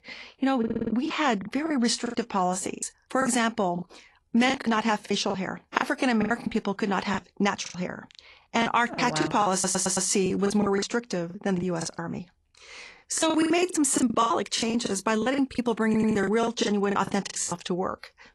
You know we had very restrictive policies. For example, men could not have facial hair. African- American people could not have natural hair. And our oh, tattoo wow. policy was more restrictive than the u s. Army. So we made some symbolic changes by letting people bring their real genuine authentic self to work.